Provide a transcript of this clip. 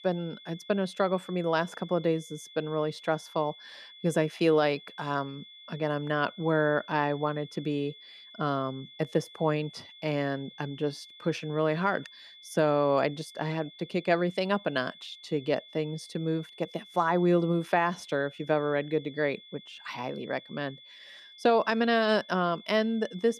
been it's been a struggle for me the last couple of days. It's been really stressful because I feel like um Again, I'm not where I wanted to be um, at this point, and I'm just pushing really hard. So I just I had to kick everything up a notch to get things to move, to get that flywheel to move faster. If you've ever read Good to Great, which I highly recommend, so I'm gonna um, end this